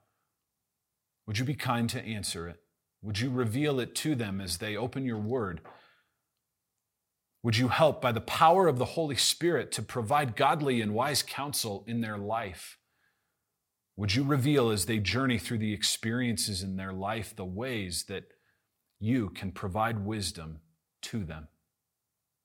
Would you be kind to answer it? Would you reveal it to them as they open your word? Would you help by the power of the Holy Spirit to provide godly and wise counsel in their life? Would you reveal as they journey through the experiences in their life the ways that you can provide wisdom to them?